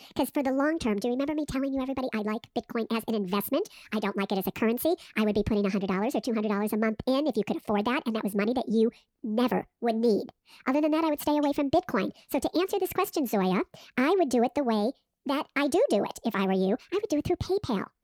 for the long term, do you remember me telling you everybody I like Bitcoin as an investment? I don't like it as a currency. I would be putting $100 or $200 a month in if you could afford that and that was money that you never would need. Other than that, I would stay away from Bitcoin. So to answer this question Zoya, I would do it the way that I do do it. If I were you, I would do it through PayPal